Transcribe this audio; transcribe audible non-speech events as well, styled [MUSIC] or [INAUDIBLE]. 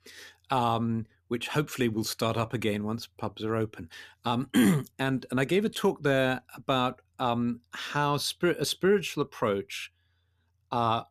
Um, which hopefully will start up again once pubs are open, um, [CLEARS THROAT] and and I gave a talk there about um, how spir- a spiritual approach uh,